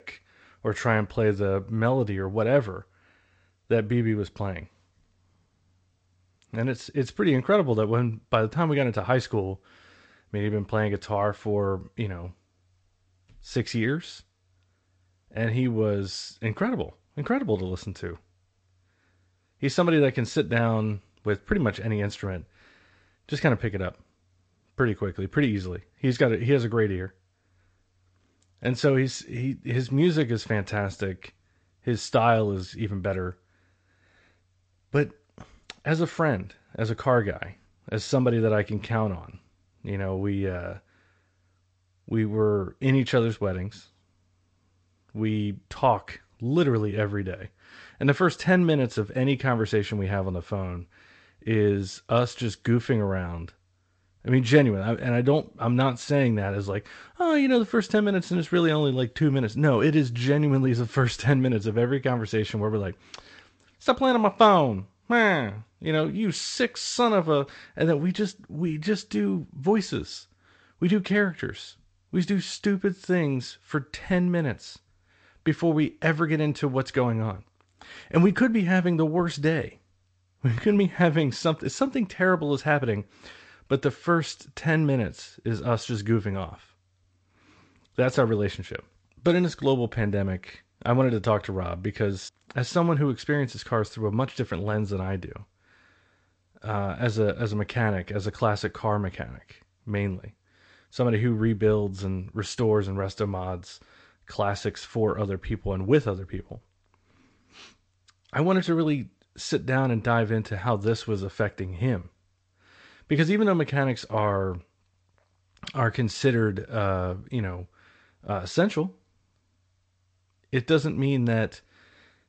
or try and play the melody or whatever that BB was playing. And it's it's pretty incredible that when by the time we got into high school, I mean he'd been playing guitar for you know six years, and he was incredible, incredible to listen to. He's somebody that can sit down with pretty much any instrument. Just kind of pick it up pretty quickly, pretty easily. He's got a, he has a great ear. And so he's he his music is fantastic. His style is even better. But as a friend, as a car guy, as somebody that I can count on. You know, we uh, we were in each other's weddings. We talk Literally every day, and the first ten minutes of any conversation we have on the phone is us just goofing around. I mean, genuine. I, and I don't. I'm not saying that as like, oh, you know, the first ten minutes and it's really only like two minutes. No, it is genuinely the first ten minutes of every conversation where we're like, stop playing on my phone, man nah. you know, you sick son of a. And that we just we just do voices, we do characters, we just do stupid things for ten minutes. Before we ever get into what's going on, and we could be having the worst day, we could be having something. Something terrible is happening, but the first ten minutes is us just goofing off. That's our relationship. But in this global pandemic, I wanted to talk to Rob because, as someone who experiences cars through a much different lens than I do, uh, as a as a mechanic, as a classic car mechanic mainly, somebody who rebuilds and restores and restomods mods classics for other people and with other people. I wanted to really sit down and dive into how this was affecting him because even though mechanics are are considered uh, you know uh, essential, it doesn't mean that